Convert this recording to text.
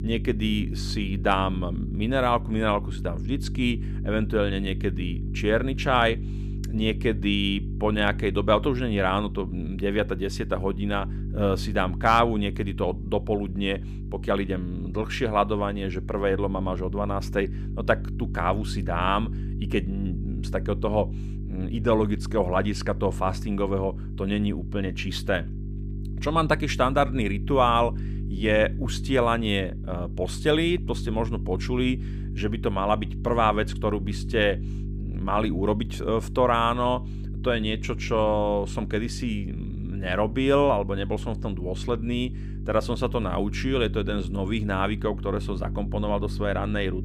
Niekedy si dám minerálku, minerálku si dám vždycky, eventuálne niekedy čierny čaj, niekedy po nejakej dobe, ale to už nie ráno, to 9-10 hodina, si dám kávu, niekedy to dopoludne, pokiaľ idem dlhšie hľadovanie, že prvé jedlo mám až o 12, no tak tú kávu si dám, i keď z takého toho ideologického hľadiska, toho fastingového, to není úplne čisté. Čo mám taký štandardný rituál, je ustielanie posteli. To ste možno počuli, že by to mala byť prvá vec, ktorú by ste mali urobiť v to ráno. To je niečo, čo som kedysi nerobil, alebo nebol som v tom dôsledný. Teraz som sa to naučil, je to jeden z nových návykov, ktoré som zakomponoval do svojej rannej